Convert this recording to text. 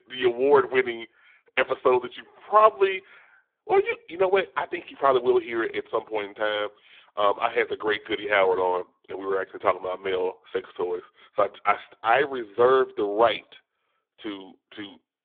the, the award winning episode that you probably well you, you know what I think you probably will hear it at some point in time. Um, I had the great Goody Howard on, and we were actually talking about male sex toys. So I I, I reserve the right to to